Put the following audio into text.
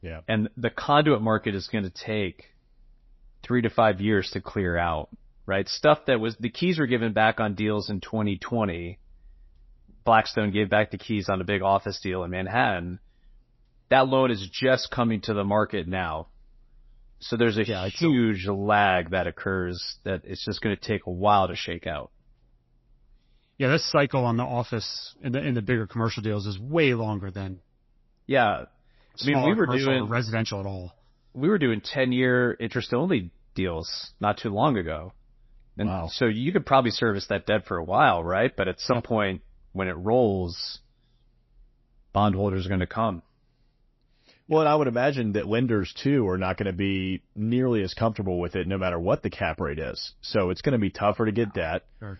Yeah. And the conduit market is gonna take three to five years to clear out. Right. Stuff that was the keys were given back on deals in 2020. Blackstone gave back the keys on a big office deal in Manhattan. That loan is just coming to the market now. So there's a yeah, huge a- lag that occurs that it's just gonna take a while to shake out. Yeah, this cycle on the office in the in the bigger commercial deals is way longer than Yeah. I mean we were doing residential at all. We were doing ten year interest only deals not too long ago. And so you could probably service that debt for a while, right? But at some point when it rolls, bondholders are gonna come. Well, and I would imagine that lenders too are not gonna be nearly as comfortable with it no matter what the cap rate is. So it's gonna be tougher to get debt.